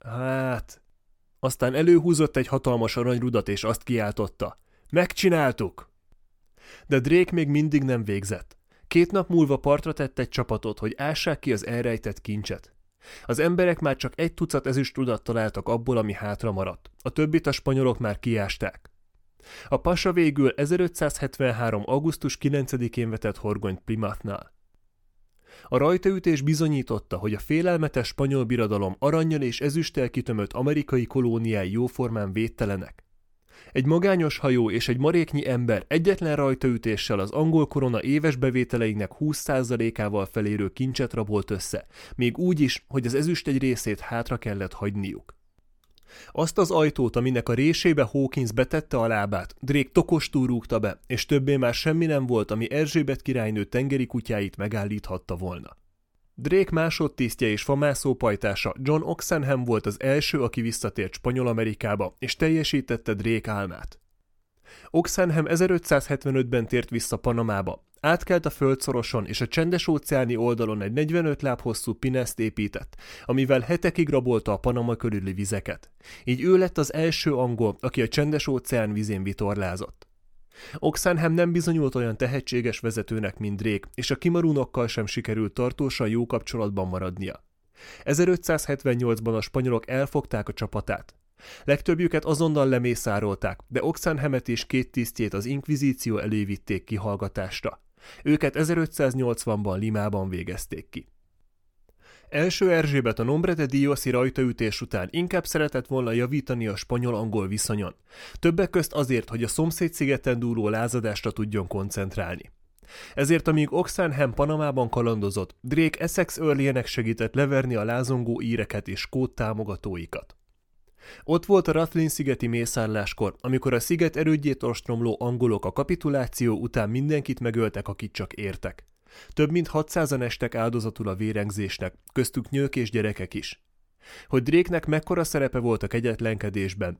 Hát... Aztán előhúzott egy hatalmas aranyrudat és azt kiáltotta. Megcsináltuk! De Drake még mindig nem végzett. Két nap múlva partra tett egy csapatot, hogy ássák ki az elrejtett kincset. Az emberek már csak egy tucat ezüst találtak abból, ami hátra maradt. A többit a spanyolok már kiásták. A pasa végül 1573. augusztus 9-én vetett horgonyt Plymouthnál. A rajtaütés bizonyította, hogy a félelmetes spanyol birodalom aranyon és ezüsttel kitömött amerikai kolóniái jóformán védtelenek. Egy magányos hajó és egy maréknyi ember egyetlen rajtaütéssel az angol korona éves bevételeinek 20%-ával felérő kincset rabolt össze, még úgy is, hogy az ezüst egy részét hátra kellett hagyniuk. Azt az ajtót, aminek a résébe Hawkins betette a lábát, Drake tokostúrúgta be, és többé már semmi nem volt, ami Erzsébet királynő tengeri kutyáit megállíthatta volna. Drake másodtisztje és famászó pajtása John Oxenham volt az első, aki visszatért Spanyol-Amerikába, és teljesítette drék álmát. Oxenham 1575-ben tért vissza Panamába, átkelt a földszoroson és a csendes óceáni oldalon egy 45 láb hosszú pinest épített, amivel hetekig rabolta a Panama körüli vizeket. Így ő lett az első angol, aki a csendes óceán vizén vitorlázott. Oxenham nem bizonyult olyan tehetséges vezetőnek, mint rég, és a kimarúnokkal sem sikerült tartósan jó kapcsolatban maradnia. 1578-ban a spanyolok elfogták a csapatát. Legtöbbjüket azonnal lemészárolták, de Oxenhamet és két tisztjét az inkvizíció elévitték kihallgatásra. Őket 1580-ban Limában végezték ki. Első Erzsébet a Nombre de Diosi rajtaütés után inkább szeretett volna javítani a spanyol-angol viszonyon. Többek közt azért, hogy a szomszéd szigeten dúló lázadásra tudjon koncentrálni. Ezért, amíg Oxenham Panamában kalandozott, Drake Essex Earlyének segített leverni a lázongó íreket és kót támogatóikat. Ott volt a Rathlin szigeti mészárláskor, amikor a sziget erődjét ostromló angolok a kapituláció után mindenkit megöltek, akit csak értek. Több mint 600-an estek áldozatul a vérengzésnek, köztük nyők és gyerekek is. Hogy Dréknek mekkora szerepe volt a kegyetlenkedésben,